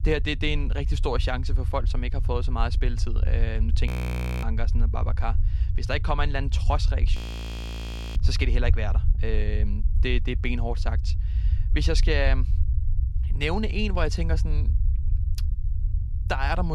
det, her, det, det er en rigtig stor chance for folk Som ikke har fået så meget spilletid øh, Nu tænker Angersen og Babacar Hvis der ikke kommer en eller anden trodsreaktion så skal det heller ikke være der øh, det, det er benhårdt sagt Hvis jeg skal nævne en Hvor jeg tænker sådan, Der er der